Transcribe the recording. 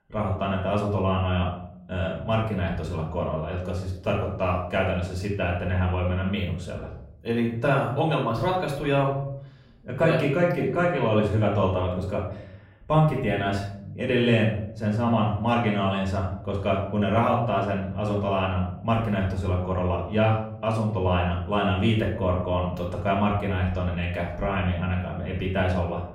rahoittaa näitä asuntolainoja markkinaehtoisilla korolla, jotka siis tarkoittaa käytännössä sitä, että nehän voi mennä miinukselle. Eli tämä ongelma olisi ratkaistu. Ja kaikki, ja... Kaikki, kaikilla olisi hyvät oltavat, koska tienaisi edelleen sen saman marginaalinsa, koska kun ne rahoittaa sen asuntolainan markkinaehtoisilla korolla ja Asuntolaina lainaan viitekorkoon, totta kai markkinaehtoinen eikä prime ainakaan ei pitäisi olla,